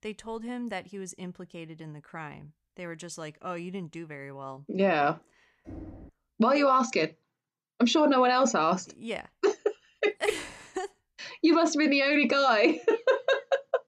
they told him that he was implicated in the crime they were just like oh you didn't do very well yeah well you ask it i'm sure no one else asked yeah you must be the only guy.